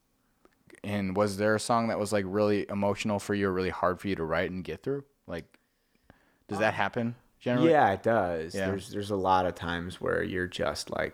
and was there a song that was like really emotional for you, or really hard for you to write and get through? Like, does uh, that happen? Generally? yeah it does yeah. there's there's a lot of times where you're just